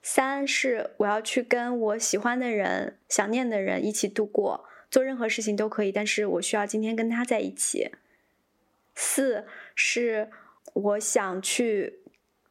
三是我要去跟我喜欢的人、想念的人一起度过，做任何事情都可以，但是我需要今天跟他在一起。四是我想去